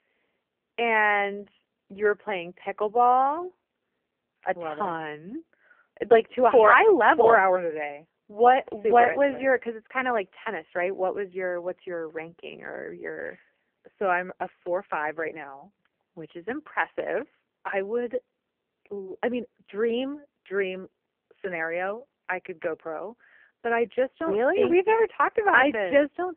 And you were playing pickleball, a Love ton, it. like to four, a high level. Four hours a day. What? Super what was it. your? Because it's kind of like tennis, right? What was your? What's your ranking or your? so i'm a four five right now which is impressive i would i mean dream dream scenario i could go pro but i just don't really think, we've never talked about i this. just don't